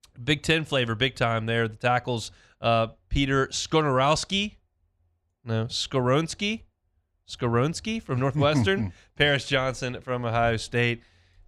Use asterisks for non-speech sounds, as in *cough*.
Big Ten flavor big time there. The tackles: uh, Peter Skorunowski, no Skoronski, Skoronski from Northwestern. *laughs* Paris Johnson from Ohio State.